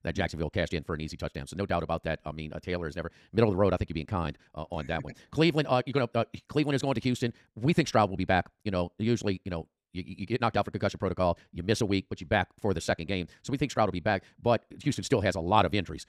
that Jacksonville cashed in for an easy touchdown. So no doubt about that. I mean uh, Taylor is never middle of the road, I think you're being kind uh, on that one. Cleveland, uh you're gonna uh, Cleveland is going to Houston. We think Stroud will be back, you know, usually, you know, you, you get knocked out for concussion protocol. You miss a week, but you're back for the second game. So we think Stroud will be back. But Houston still has a lot of injuries